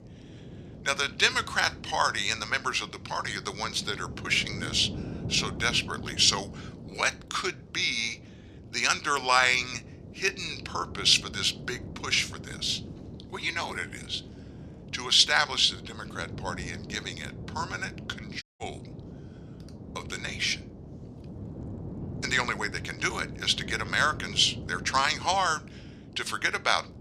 Now, the Democrat Party and the members of the party are the ones that are pushing this so desperately. So, what could be the underlying hidden purpose for this big push for this? Well, you know what it is to establish the Democrat Party and giving it permanent control. Of the nation. And the only way they can do it is to get Americans, they're trying hard to forget about